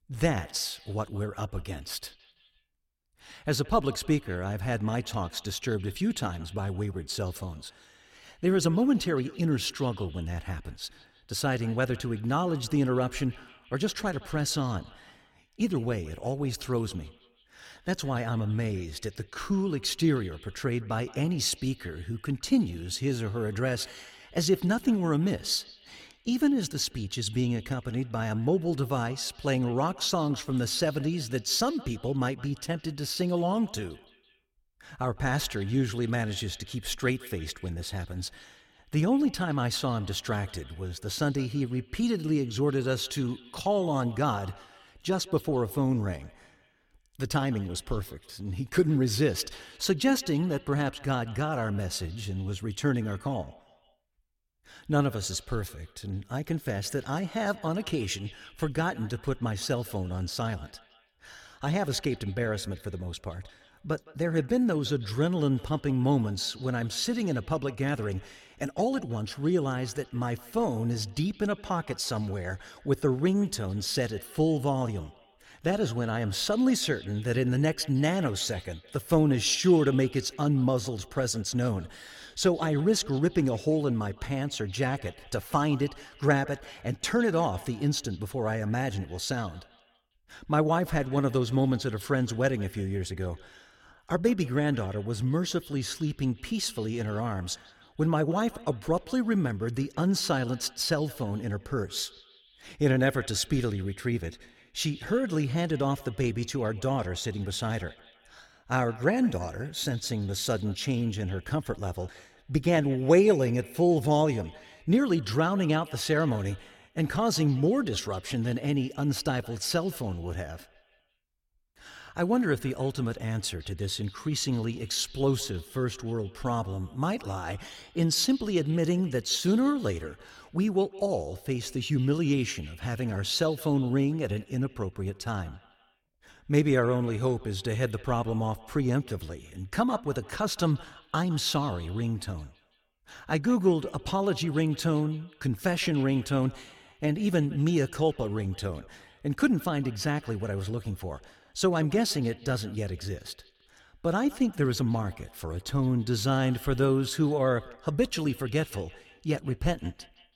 That's what we're up against. As a public speaker, I've had my talks disturbed a few times by wayward cell phones. There is a momentary inner struggle when that happens, deciding whether to acknowledge the interruption or just try to press on. Either way, it always throws me. That's why I'm amazed at the cool exterior portrayed by any speaker who continues his or her address as if nothing were amiss, even as the speech is being accompanied by a mobile device playing rock songs from the seventies that some people might be tempted to sing along to. Our pastor usually manages to keep straight faced when this happens. The only time I saw him distracted was the Sunday he repeatedly exhorted us to call on God just before a phone rang. The timing was perfect, and he couldn't resist, suggesting that perhaps God got our message and was returning our call. None of us is perfect, and I confess that I have, on occasion, forgotten to put my cell phone on silent. I have escaped embarrassment for the most part, but there have been those adrenaline-pumping moments when I'm sitting in a public gathering and all at once realize that my phone is deep in a pocket somewhere with the ringtone set at full volume that is when I am suddenly certain that in the next nanosecond the phone is sure to make its unmuzzled presence known. So I risk ripping a hole in my pants or jacket to find it, grab it, and turn it off the instant before I imagine it will sound. My wife had one of those moments at a friend's wedding a few years ago. Our baby granddaughter was mercifully sleeping peacefully in her arms when my wife abruptly remembered the unsilenced cell phone in her purse. In an effort to speedily retrieve it, she hurriedly handed off the baby to our daughter sitting beside her. Our granddaughter, sensing the sudden change in her comfort level, began wailing at full volume, nearly drowning out the ceremony and causing more disruption than any unstifled cell phone would have. I wonder if the ultimate answer to this increasingly explosive first-world problem might lie in simply admitting that sooner or later we will all face the humiliation of having our cell phone ring at an inappropriate time. Maybe our only hope is to head the problem off preemptively and come up with a custom I'm sorry ringtone. I googled apology ringtone, confession ringtone, and even mea culpa ringtone and couldn't find exactly what I was looking for. So, I'm guessing it doesn't yet exist. But I think there is a market for a tone designed for those who are habitually forgetful, yet repentant.